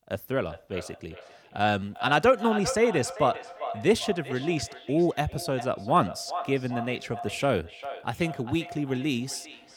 a thriller basically. Um, and I don't normally say this, but this should have released all episodes at once, given the nature of the show. I think a weekly release